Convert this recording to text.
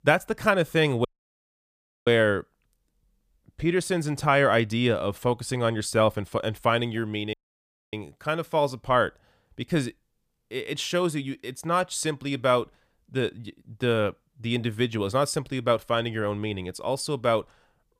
that's the kind of thing where Peterson's entire idea of focusing on yourself and, fo- and finding your meaning kind of falls apart because it, it shows that you it's not simply about the the the individual. It's not simply about finding your own meaning. It's also about